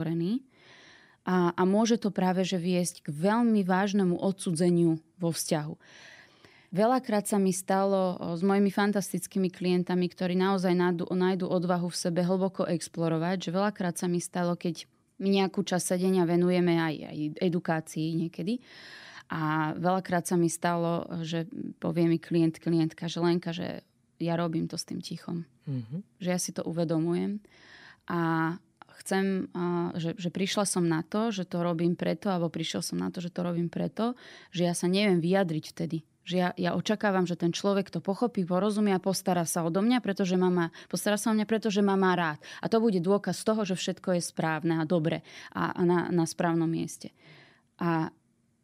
A, a môže to práve že viesť k veľmi vážnemu odsudzeniu vo vzťahu. Veľakrát sa mi stalo s mojimi fantastickými klientami, ktorí naozaj nájdu, nájdu odvahu v sebe hlboko explorovať, že veľakrát sa mi stalo, keď my nejakú časť sedenia venujeme aj aj edukácii niekedy a veľakrát sa mi stalo, že poviem mi klient, klientka, že Lenka, že ja robím to s tým tichom, mm-hmm. že ja si to uvedomujem a chcem, že, že prišla som na to, že to robím preto, alebo prišiel som na to, že to robím preto, že ja sa neviem vyjadriť vtedy že ja, ja očakávam, že ten človek to pochopí, porozumie a postará sa, mňa, pretože mama, postará sa o mňa, pretože ma má rád. A to bude dôkaz toho, že všetko je správne a dobre a, a na, na správnom mieste. A